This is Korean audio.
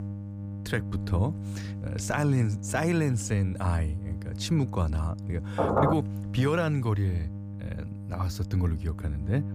트랙부터 어, Silence, s i e e 그러니까 침묵과 나 그리고 비열한 거리에. 나왔었던 걸로 기억하는데